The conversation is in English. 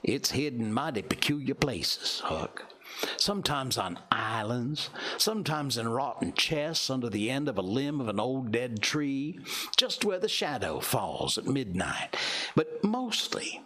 It's hid in mighty peculiar places, Huck. Sometimes on islands, sometimes in rotten chests under the end of a limb of an old dead tree, just where the shadow falls at midnight, but mostly